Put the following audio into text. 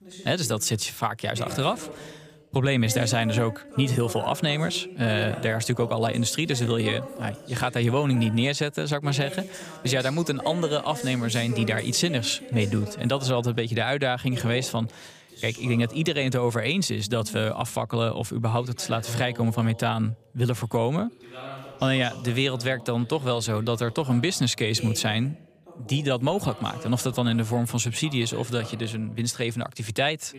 Hè, dus dat zit je vaak juist achteraf. Het probleem is, daar zijn dus ook niet heel veel afnemers. Uh, daar is natuurlijk ook allerlei industrie, dus wil je, uh, je gaat daar je woning niet neerzetten, zou ik maar zeggen. Dus ja, daar moet een andere afnemer zijn die daar iets zinnigs mee doet. En dat is altijd een beetje de uitdaging geweest van. kijk, ik denk dat iedereen het erover eens is dat we afvakkelen of überhaupt het laten vrijkomen van methaan willen voorkomen. Oh ja, de wereld werkt dan toch wel zo dat er toch een business case moet zijn die dat mogelijk maakt. En of dat dan in de vorm van subsidies of dat je dus een winstgevende activiteit